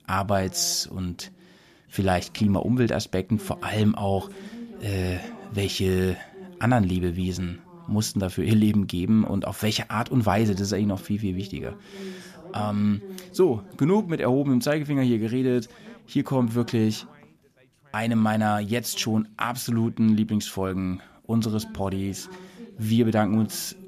Arbeits- und vielleicht Klima und Umweltaspekten vor allem auch äh, welche anderen Lebewesen mussten dafür ihr Leben geben und auf welche Art und Weise das ist eigentlich noch viel viel wichtiger ähm, so genug mit erhobenem Zeigefinger hier geredet hier kommt wirklich eine meiner jetzt schon absoluten Lieblingsfolgen unseres Poddies wir bedanken uns.